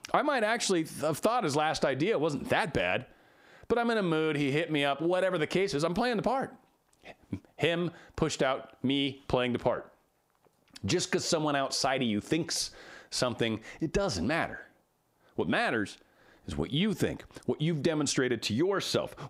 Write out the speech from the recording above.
i might actually have thought his last idea wasn't that bad but i'm in a mood he hit me up whatever the case is i'm playing the part him pushed out me playing the part. Just because someone outside of you thinks something, it doesn't matter. What matters is what you think, what you've demonstrated to yourself,